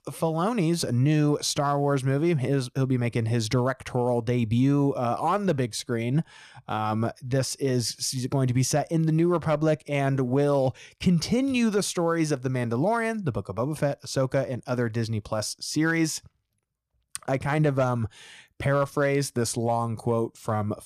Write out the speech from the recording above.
Filoni's new Star Wars movie. His, he'll be making his directorial debut uh, on the big screen. Um, this is going to be set in the New Republic and will continue the stories of The Mandalorian, The Book of Boba Fett, Ahsoka, and other Disney Plus series. I kind of... Um, paraphrase this long quote from